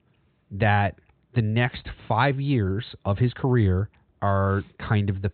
that the next five years of his career are kind of the